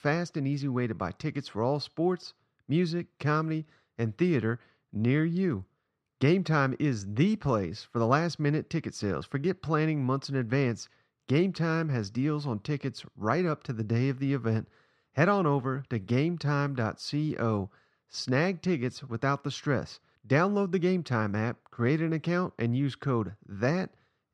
fast and easy way to buy tickets for all sports, music, comedy, and theater near you. GameTime is the place for the last minute ticket sales. Forget planning months in advance. Game Time has deals on tickets right up to the day of the event. Head on over to gametime.co. Snag tickets without the stress. Download the GameTime app, create an account, and use code that